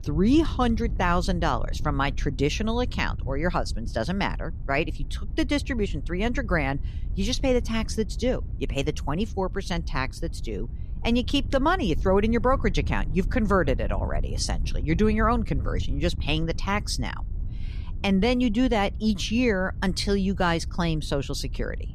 $300,000 from my traditional account or your husband's doesn't matter, right? If you took the distribution 300 grand, you just pay the tax that's due. You pay the 24% tax that's due and you keep the money. You throw it in your brokerage account. You've converted it already essentially. You're doing your own conversion. You're just paying the tax now and then you do that each year until you guys claim social security